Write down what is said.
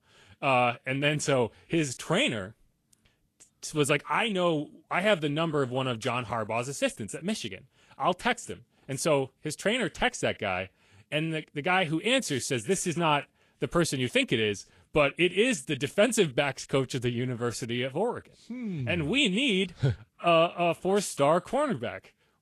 Uh, and then so his trainer... Was like, I know I have the number of one of John Harbaugh's assistants at Michigan. I'll text him. And so his trainer texts that guy, and the, the guy who answers says, This is not the person you think it is, but it is the defensive backs coach of the University of Oregon. Hmm. And we need a, a four star cornerback.